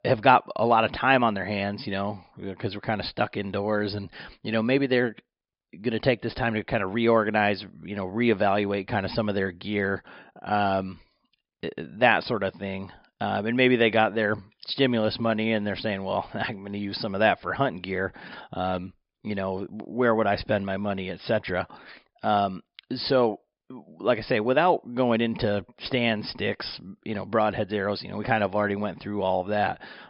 uh have got a lot of time on their hands you know because we're kind of stuck indoors and you know maybe they're going to take this time to kind of reorganize, you know, reevaluate kind of some of their gear, um, that sort of thing. Um, uh, and maybe they got their stimulus money and they're saying, well, I'm going to use some of that for hunting gear. Um, you know, where would I spend my money, et cetera. Um, so like I say, without going into stand sticks, you know, broadheads arrows, you know, we kind of already went through all of that.